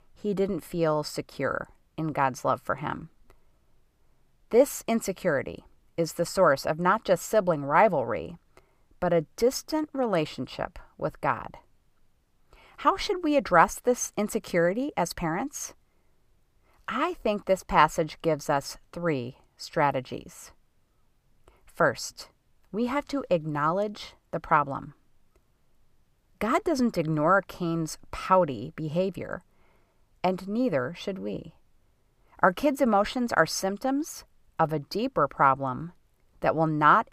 he didn't feel secure in God's love for him. This insecurity is the source of not just sibling rivalry, but a distant relationship with God. How should we address this insecurity as parents? I think this passage gives us three strategies. First, we have to acknowledge the problem. God doesn't ignore Cain's pouty behavior, and neither should we. Our kids' emotions are symptoms of a deeper problem that will not